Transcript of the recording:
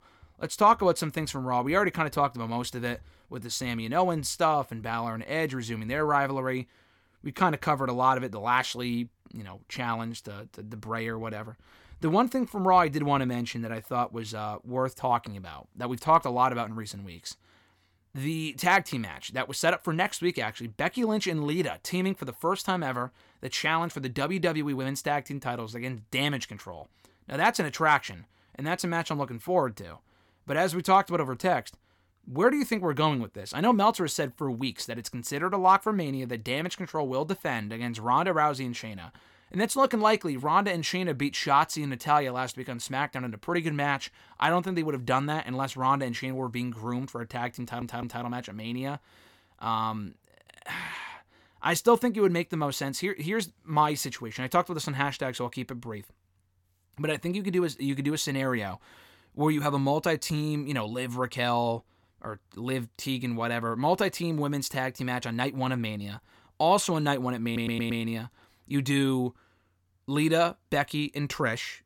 Let's talk about some things from Raw. We already kind of talked about most of it with the Sammy and Owen stuff and Balor and Edge resuming their rivalry. We kind of covered a lot of it, the Lashley, you know, challenge, uh, the, the Bray or whatever. The one thing from Raw I did want to mention that I thought was uh, worth talking about that we've talked a lot about in recent weeks. The tag team match that was set up for next week actually Becky Lynch and Lita teaming for the first time ever the challenge for the WWE women's tag team titles against Damage Control. Now that's an attraction, and that's a match I'm looking forward to. But as we talked about over text, where do you think we're going with this? I know Meltzer has said for weeks that it's considered a lock for Mania that Damage Control will defend against Ronda Rousey and Shayna. And that's looking likely. Ronda and Shayna beat Shotzi and Natalya last week on SmackDown in a pretty good match. I don't think they would have done that unless Ronda and Shayna were being groomed for a tag team title match at Mania. Um, I still think it would make the most sense. Here, here's my situation. I talked about this on hashtag, so I'll keep it brief. But I think you could do a you could do a scenario where you have a multi team, you know, Liv Raquel or Liv Tegan, whatever, multi team women's tag team match on night one of Mania. Also on night one at Mania, you do. Lita, Becky, and Trish.